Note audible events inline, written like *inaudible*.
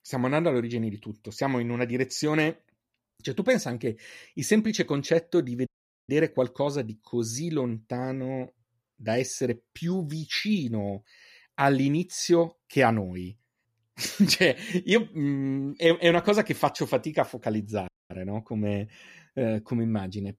Stiamo andando alle origini di tutto. Siamo in una direzione... Cioè, tu pensa anche il semplice concetto di vedere qualcosa di così lontano da essere più vicino all'inizio che a noi. *ride* cioè, io mh, è, è una cosa che faccio fatica a focalizzare, no? Come... Eh, come immagine,